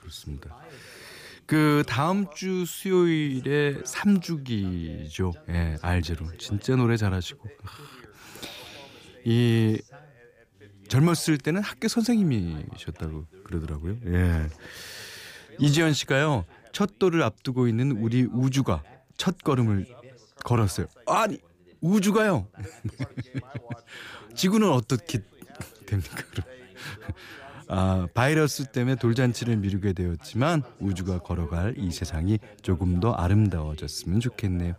그 다음 주 수요일에 3주기죠. 예. 네, 알로 진짜 노래 잘하시고. 이 젊었을 때는 학교 선생님이셨다고 그러더라고요. 예. 네. 이지현 씨가요. 첫 도를 앞두고 있는 우리 우주가 첫걸음을 걸었어요. 아니, 우주가요? 지구는 어떻게 됩니까, 그럼? 아~ 바이러스 때문에 돌잔치를 미루게 되었지만 우주가 걸어갈 이 세상이 조금 더 아름다워졌으면 좋겠네요